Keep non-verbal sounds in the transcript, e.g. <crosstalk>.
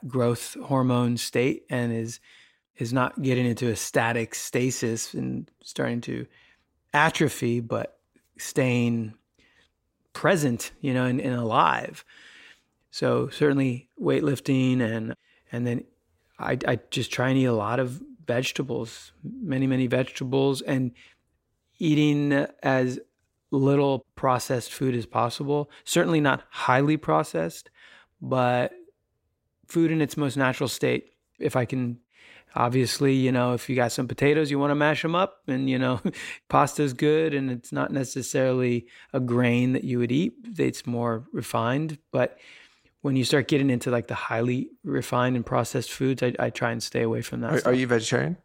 growth hormone state and is is not getting into a static stasis and starting to atrophy, but staying present, you know, and, and alive. So certainly weightlifting and and then I I just try and eat a lot of vegetables, many, many vegetables and Eating as little processed food as possible, certainly not highly processed, but food in its most natural state. If I can, obviously, you know, if you got some potatoes, you want to mash them up and, you know, <laughs> pasta is good and it's not necessarily a grain that you would eat. It's more refined. But when you start getting into like the highly refined and processed foods, I, I try and stay away from that. Are, are you vegetarian?